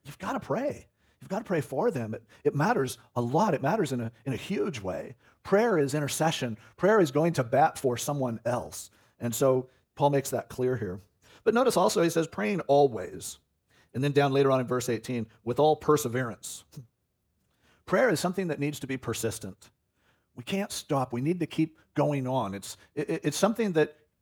you've got to pray. You've got to pray for them. It, it matters a lot, it matters in a, in a huge way. Prayer is intercession, prayer is going to bat for someone else. And so Paul makes that clear here. But notice also, he says, praying always. And then down later on in verse 18, with all perseverance. Prayer is something that needs to be persistent. We can't stop. We need to keep going on. It's, it, it, it's something that